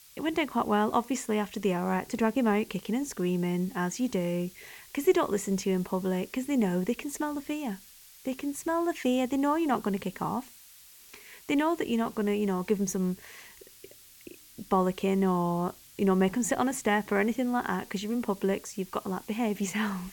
it went down quite well. Obviously, after the hour, I had to drag him out, kicking and screaming, as you do, because they don't listen to you in public because they know they can smell the fear. They can smell the fear. They know you're not going to kick off. They know that you're not going to, you know, give them some bollocking or you know make them sit on a step or anything like that because you're in public so you've got to like behave